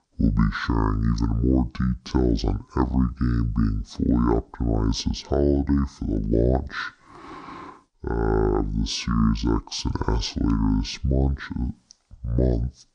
we'll be sharing even more details on every game being fully optimized this holiday for the launch uh, of the Series X and S later this munch- month